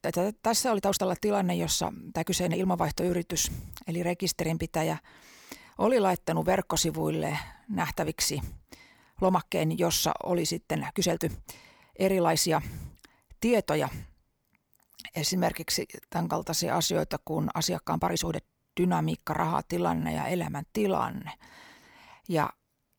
t- t- tässä oli taustalla tilanne, jossa tämä kyseinen ilmanvaihtoyritys eli rekisterinpitäjä oli laittanut verkkosivuille nähtäviksi lomakkeen, jossa oli sitten kyselty erilaisia tietoja, esimerkiksi tämän kaltaisia asioita kuin asiakkaan parisuudet, dynamiikka, rahatilanne ja elämäntilanne. Ja